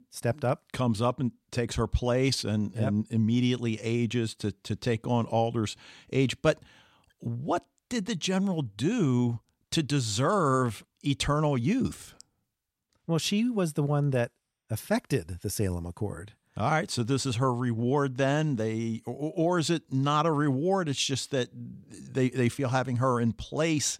stepped up, comes up and takes her place and, yep. and immediately ages to, to take on Alder's age. But what did the general do to deserve eternal youth well she was the one that affected the salem accord all right so this is her reward then they or, or is it not a reward it's just that they they feel having her in place